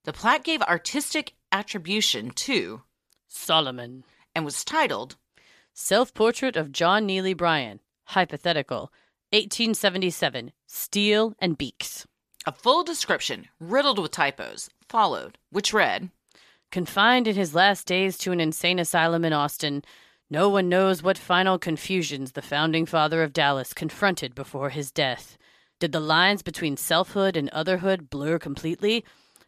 The plaque gave artistic attribution to Solomon and was titled "Self Portrait of John Neely Bryan." Hypothetical. 1877. Steel and Beaks. A full description, riddled with typos, followed, which read Confined in his last days to an insane asylum in Austin, no one knows what final confusions the founding father of Dallas confronted before his death. Did the lines between selfhood and otherhood blur completely?